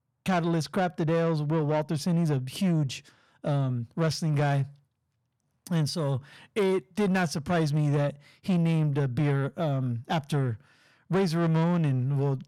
Catalyst Crap the Dales, Will Walterson, he's a huge um, wrestling guy, and so it did not surprise me that he named a beer um, after Razor Ramon, and well,